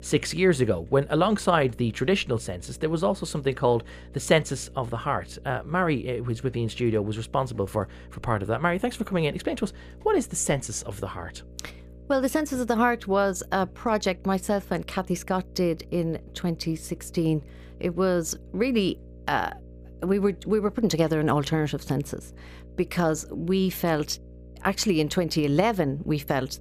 six years ago, when alongside the traditional census, there was also something called the Census of the Heart. Uh, Mary, who's with me in studio, was responsible for for part of that. Mary, thanks for coming in. Explain to us what is the Census of the Heart. Well, the Senses of the Heart was a project myself and Kathy Scott did in 2016. It was really uh, we, were, we were putting together an alternative census, because we felt, actually in 2011, we felt